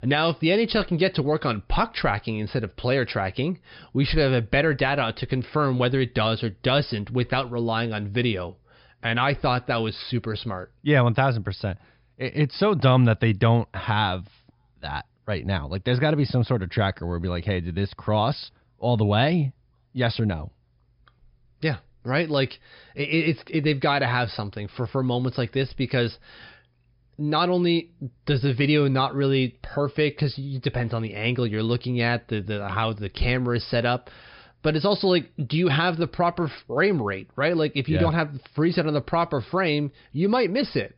now if the NHL can get to work on puck tracking instead of player tracking, we should have a better data to confirm whether it does or doesn't without relying on video. And I thought that was super smart. Yeah, one thousand percent. it's so dumb that they don't have that right now. Like there's gotta be some sort of tracker where it'd be like, Hey, did this cross? all the way? Yes or no? Yeah, right? Like it, it's it, they've got to have something for for moments like this because not only does the video not really perfect cuz it depends on the angle you're looking at, the, the how the camera is set up, but it's also like do you have the proper frame rate, right? Like if you yeah. don't have the free set on the proper frame, you might miss it.